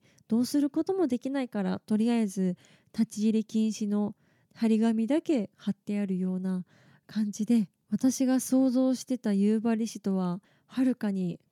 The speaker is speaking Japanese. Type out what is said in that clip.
どうすることもできないからとりあえず立ち入り禁止の張り紙だけ貼ってあるような感じで私が想像してた夕張市とははるかに